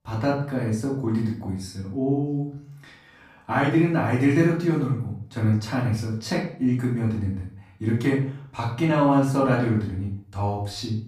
바닷가에서 골디 듣고 있어요. 오, 아이들은 아이들대로 뛰어놀고 저는 차 안에서 책 읽으며 듣는데 이렇게 밖에 나와서 라디오를 들으니 더 없이